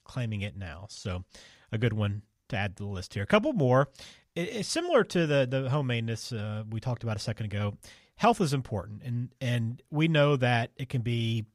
claiming it now. So, a good one to add to the list here. A couple more. It's similar to the the homemadeness uh, we talked about a second ago, health is important. And, and we know that it can be